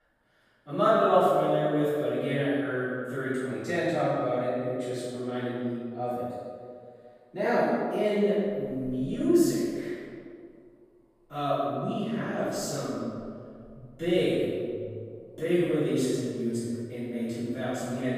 I'm not at all familiar with, but again I heard Thirty Twenty Ten talk about it, and it just reminded me of it. Now in music, uh, we have some big. Big releases in music in May 2000. We had